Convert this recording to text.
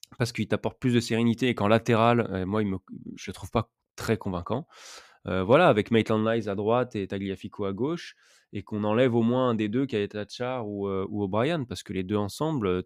Parce qu'il t'apporte plus de sérénité, et qu'en latéral, moi, il me, je trouve pas très convaincant. Euh, voilà avec maitland lies à droite et tagliafico à gauche et qu'on enlève au moins un des deux kaitachar ou, euh, ou o'brien parce que les deux ensemble